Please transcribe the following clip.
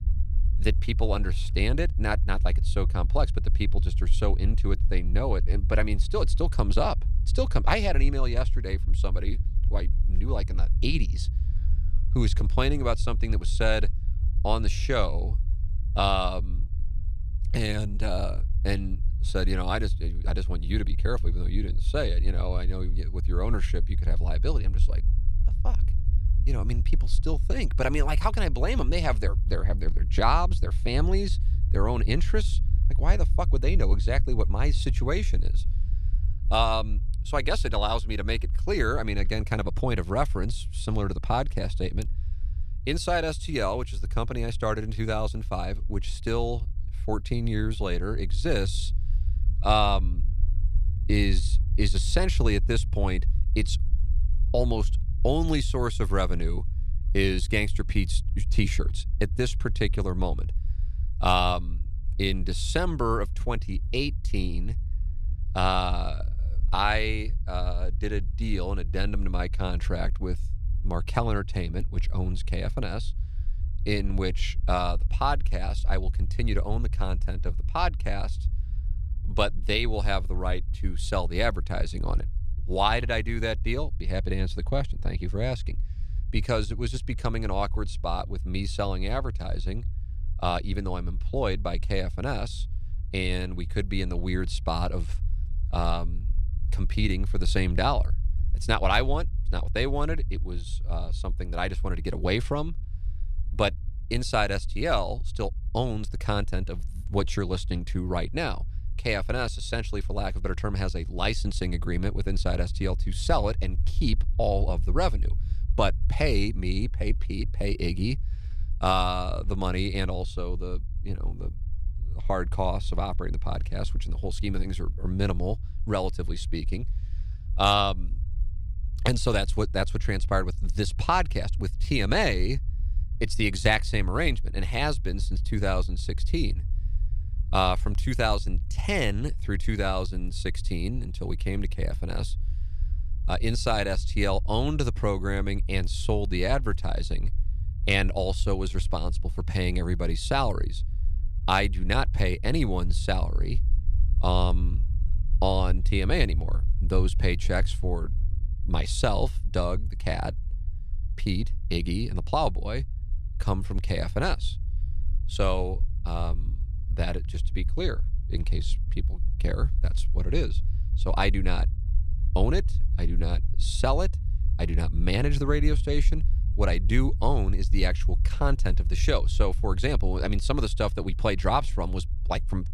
that people understand it. Not not like it's so complex, but the people just are so into it that they know it. And, but I mean, still, it still comes up. It still come, I had an email yesterday from somebody who I knew like in the '80s who is complaining about something that was said on the show, um, and, uh, and said, you know, I just, I just want you to be careful, even though you didn't say it, you know, I know with your ownership, you could have liability. I'm just like the fuck, you know, I mean, people still think, but I mean, like, how can I blame them? They have their, their, have their, their jobs, their families, their own interests. Like why the fuck would they know exactly what my situation is? Um, so I guess it allows me to make it clear. I mean, again, kind of a point of reference, similar to the podcast statement inside STL, which is the company I started in 2005, which still 14 years later exists, um, is, is essentially at this point, it's almost only source of revenue is gangster Pete's t-shirts at this particular moment. Um, in December of 2018, uh, I uh, did a deal, an addendum to my contract with Markel Entertainment, which owns KFNS, in which uh, the podcast, I will continue to own the content of the podcast, but they will have the right to sell the advertising on it. Why did I do that deal? Be happy to answer the question. Thank you for asking. Because it was just becoming an awkward spot with me selling advertising, uh, even though I'm employed by KFNS, and we could be in the weird spot of. Um, competing for the same dollar it's not what i want it's not what they wanted it was uh, something that i just wanted to get away from but inside stl still owns the content of what you're listening to right now kfns essentially for lack of a better term has a licensing agreement with inside stl to sell it and keep all of the revenue but pay me pay pete pay iggy uh the money and also the you know the the hard costs of operating the podcast, which in the whole scheme of things are, are minimal, relatively speaking, um, and so that's what that's what transpired with this podcast with TMA. It's the exact same arrangement and has been since 2016, uh, from 2010 through 2016 until we came to KFNS. Uh, Inside STL owned the programming and sold the advertising, and also was responsible for paying everybody's salaries. I do not pay anyone's salary um, on TMA anymore. Those paychecks for myself, Doug, the cat, Pete, Iggy, and the Plowboy come from KFNS. So um, that just to be clear, in case people care, that's what it is. So I do not own it. I do not sell it. I do not manage the radio station. What I do own is the actual content of the show. So, for example, I mean, some of the stuff that we play drops from was like from